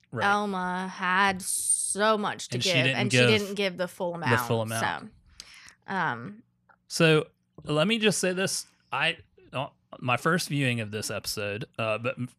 alma right. had so much to and give she and give she didn't give the full, amount, the full amount so um so let me just say this i my first viewing of this episode uh but